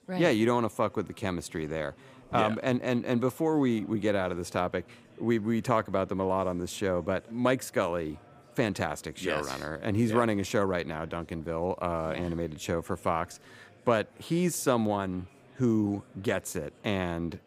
yeah you don't want to fuck with the chemistry there um, yeah. and, and, and before we, we get out of this topic we, we talk about them a lot on this show but mike scully fantastic showrunner yes. and he's yeah. running a show right now duncanville uh, animated show for fox but he's someone who gets it and